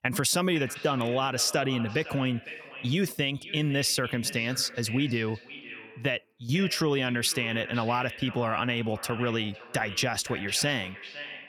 And for somebody that's done a lot of study into Bitcoin, you think in this circumstance, as we do, that you truly understand it, and a lot of people are unable to really digest what you're saying.